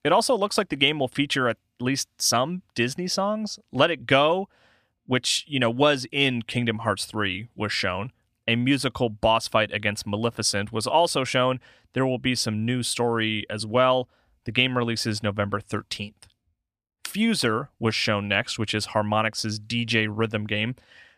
It also looks like the game will feature at least some Disney songs, Let It Go, which, you know, was in Kingdom Hearts 3 was shown. A musical boss fight against Maleficent was also shown. There will be some new story as well. The game releases November 13th. Fuser was shown next, which is Harmonix's DJ rhythm game.